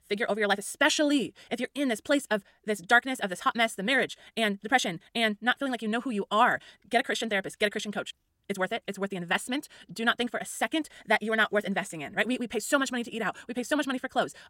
figure over your life, especially if you're in this place of this darkness, of this hot mess, the marriage and depression and not feeling like you know who you are. Get a Christian therapist, get a Christian coach it's worth it it's worth the investment do not think for a second that you are not worth investing in right we, we pay so much money to eat out we pay so much money for clothes